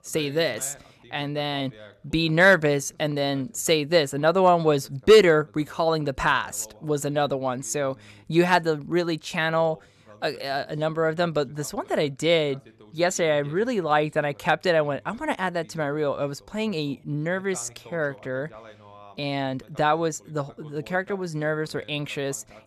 say this. And then be nervous, and then say this. Another one was bitter, recalling the past, was another one. So you had to really channel a, a number of them. But this one that I did yesterday, I really liked and I kept it. I went, I want to add that to my reel. I was playing a nervous character and that was the the character was nervous or anxious